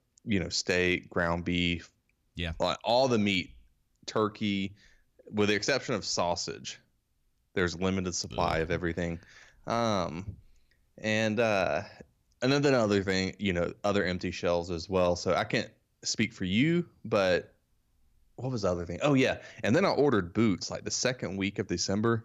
you know, steak, ground beef, yeah, all the meat, turkey, with the exception of sausage. there's limited supply Ooh. of everything. Um, and, uh, and then the other thing, you know, other empty shells as well. so i can't speak for you, but what was the other thing? oh yeah. and then i ordered boots like the second week of december